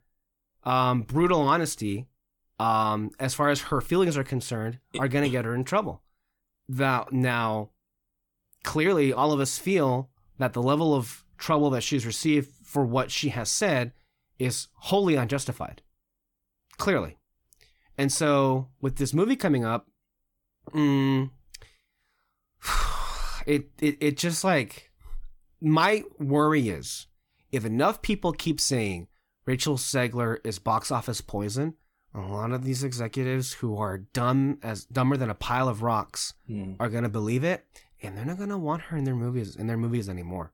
um brutal honesty um as far as her feelings are concerned are going to get her in trouble now clearly all of us feel that the level of trouble that she's received for what she has said is wholly unjustified clearly and so with this movie coming up mm, it it it just like my worry is if enough people keep saying Rachel Segler is box office poison a lot of these executives who are dumb as dumber than a pile of rocks mm. are going to believe it and they're not going to want her in their movies in their movies anymore